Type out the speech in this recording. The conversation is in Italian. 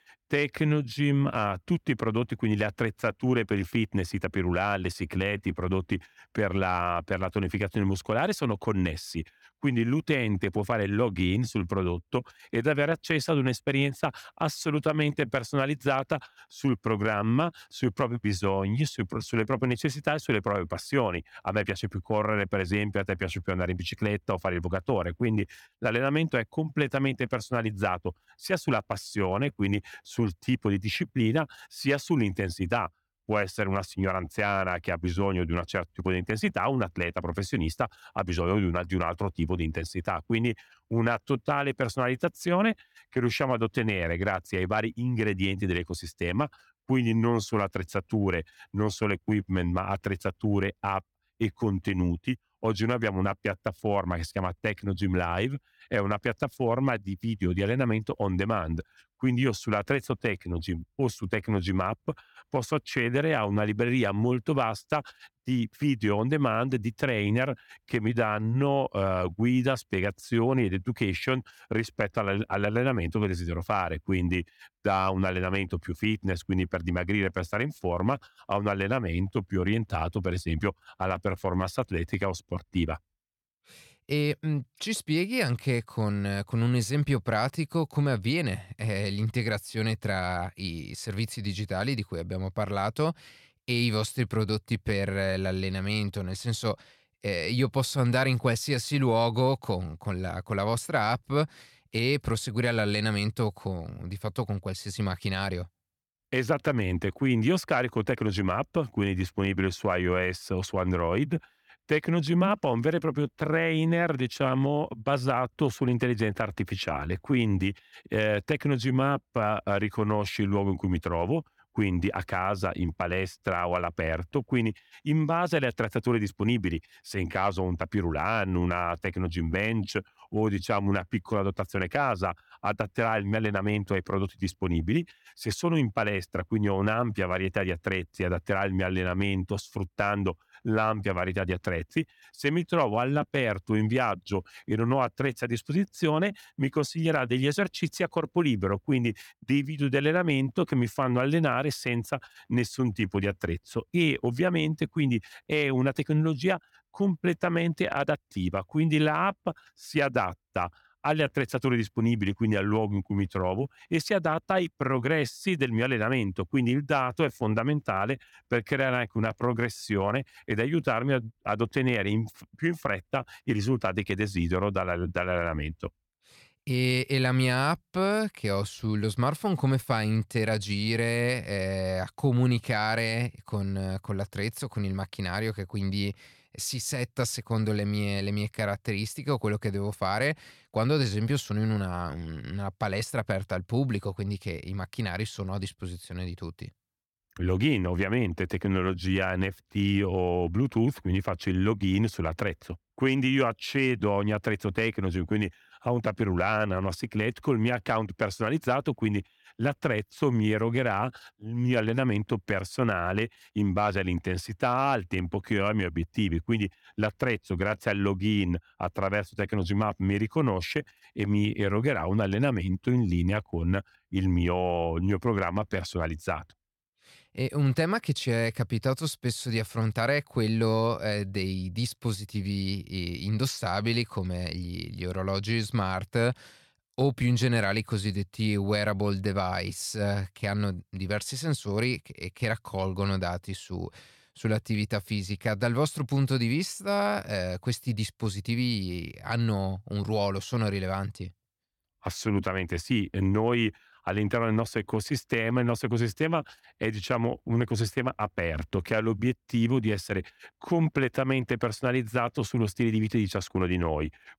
TecnoGym ha tutti i prodotti, quindi le attrezzature per il fitness, i tapirulari, le ciclette, i prodotti per la, per la tonificazione muscolare sono connessi. Quindi l'utente può fare il login sul prodotto ed avere accesso ad un'esperienza assolutamente personalizzata sul programma, sui propri bisogni, su, sulle proprie necessità e sulle proprie passioni. A me piace più correre, per esempio, a te piace più andare in bicicletta o fare il vocatore. Quindi l'allenamento è completamente personalizzato, sia sulla passione, quindi sul tipo di disciplina, sia sull'intensità. Può essere una signora anziana che ha bisogno di un certo tipo di intensità, un atleta professionista ha bisogno di, una, di un altro tipo di intensità. Quindi una totale personalizzazione che riusciamo ad ottenere grazie ai vari ingredienti dell'ecosistema. Quindi non solo attrezzature, non solo equipment, ma attrezzature, app e contenuti. Oggi noi abbiamo una piattaforma che si chiama Techno Gym Live, è una piattaforma di video di allenamento on demand. Quindi io sull'attrezzo Technology o su Technology Map posso accedere a una libreria molto vasta di video on demand, di trainer che mi danno eh, guida, spiegazioni ed education rispetto all- all'allenamento che desidero fare. Quindi da un allenamento più fitness, quindi per dimagrire, per stare in forma, a un allenamento più orientato per esempio alla performance atletica o sportiva. E mh, ci spieghi anche con, con un esempio pratico come avviene eh, l'integrazione tra i servizi digitali di cui abbiamo parlato e i vostri prodotti per eh, l'allenamento. Nel senso eh, io posso andare in qualsiasi luogo con, con, la, con la vostra app e proseguire all'allenamento con, di fatto con qualsiasi macchinario. Esattamente. Quindi io scarico il Technology Map, quindi disponibile su iOS o su Android. Technology Map è un vero e proprio trainer diciamo, basato sull'intelligenza artificiale, quindi eh, Technology Map riconosce il luogo in cui mi trovo, quindi a casa, in palestra o all'aperto quindi in base alle attrezzature disponibili se in caso ho un tapirulano, una technology bench o diciamo una piccola dotazione casa adatterà il mio allenamento ai prodotti disponibili se sono in palestra quindi ho un'ampia varietà di attrezzi adatterà il mio allenamento sfruttando l'ampia varietà di attrezzi se mi trovo all'aperto, in viaggio e non ho attrezzi a disposizione mi consiglierà degli esercizi a corpo libero quindi dei video di allenamento che mi fanno allenare senza nessun tipo di attrezzo, e ovviamente quindi è una tecnologia completamente adattiva. Quindi l'app si adatta alle attrezzature disponibili, quindi al luogo in cui mi trovo e si adatta ai progressi del mio allenamento. Quindi il dato è fondamentale per creare anche una progressione ed aiutarmi a, ad ottenere in, più in fretta i risultati che desidero dall'all- dall'allenamento. E, e la mia app che ho sullo smartphone come fa a interagire, eh, a comunicare con, con l'attrezzo, con il macchinario che quindi si setta secondo le mie, le mie caratteristiche o quello che devo fare quando ad esempio sono in una, una palestra aperta al pubblico, quindi che i macchinari sono a disposizione di tutti. Login ovviamente, tecnologia NFT o Bluetooth, quindi faccio il login sull'attrezzo. Quindi io accedo a ogni attrezzo tecnologico, quindi a un tapirulana, a una ciclette, con il mio account personalizzato, quindi l'attrezzo mi erogherà il mio allenamento personale in base all'intensità, al tempo che ho, ai miei obiettivi. Quindi l'attrezzo grazie al login attraverso Technology Map mi riconosce e mi erogherà un allenamento in linea con il mio, il mio programma personalizzato. E un tema che ci è capitato spesso di affrontare è quello eh, dei dispositivi indossabili come gli, gli orologi smart o più in generale i cosiddetti wearable device eh, che hanno diversi sensori e che, che raccolgono dati su, sull'attività fisica. Dal vostro punto di vista, eh, questi dispositivi hanno un ruolo, sono rilevanti? Assolutamente sì, e noi all'interno del nostro ecosistema il nostro ecosistema è diciamo, un ecosistema aperto che ha l'obiettivo di essere completamente personalizzato sullo stile di vita di ciascuno di noi.